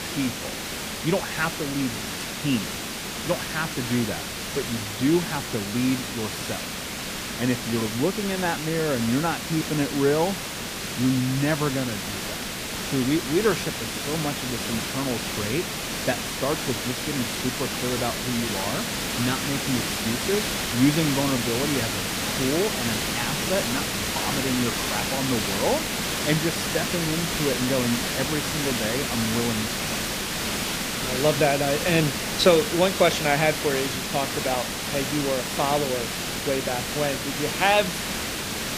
people, you don't have to lead teams, you don't have to do that, but you do have to lead yourself. And if you're looking in that mirror and you're not keeping it real, you're never going to do that. So le- leadership is so much of this internal trait that starts with just getting super clear about who you are, not making excuses, using vulnerability as a tool and an asset, not vomiting your crap on the world, and just stepping into it and going every single day. I'm willing to learn. I love that. I and so one question I had for you is you talked about hey you were a follower way back when. Did you have?